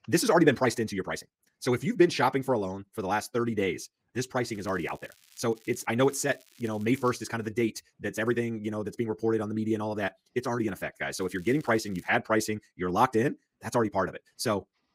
this has already been priced into your pricing. So if you've been shopping for a loan for the last 30 days, this pricing is already out there. So it's I know it's set, you know, May first is kind of the date that's everything, you know, that's being reported on the media and all of that. It's already in effect, guys. So if you're getting pricing, you've had pricing, you're locked in, that's already part of it. So